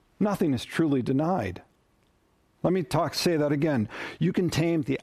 nothing is truly denied let me talk say that again you can tame the